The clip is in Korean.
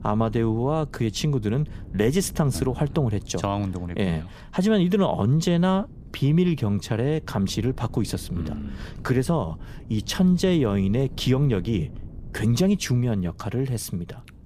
아마데우와 그의 친구들은 레지스탕스로 음, 활동을 했죠. 저항 운동을 했군요. 하지만 이들은 언제나 비밀 경찰의 감시를 받고 있었습니다. 음. 그래서 이 천재 여인의 기억력이 굉장히 중요한 역할을 했습니다.